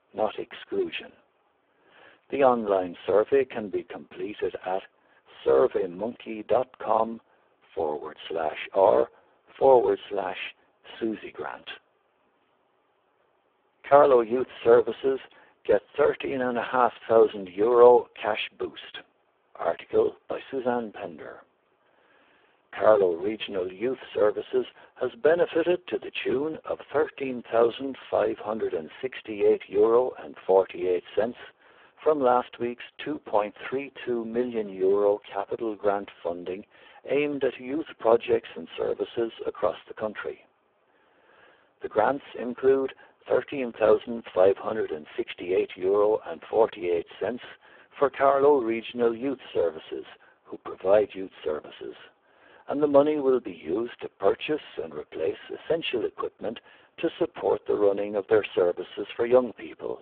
not exclusion. The online survey can be completed at surveymonkey.com forward slash or forward slash Susie Carlo Youth Services get €13,500 cash boost. Article by Suzanne Pender. Carlo Regional Youth Services has benefited to the tune of €13,568.48 from last week's €2.32 million Euro capital grant funding aimed at youth projects and services across the country. The grants include. €13,568.48 for Carlo Regional Youth Services, who provide youth services, and the money will be used to purchase and replace essential equipment to support the running of their services for young people,